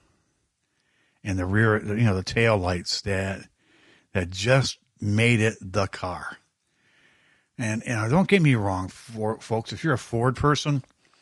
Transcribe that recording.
and the rear, you know, the tail lights that that just made it the car. And and don't get me wrong, for, folks, if you're a Ford person,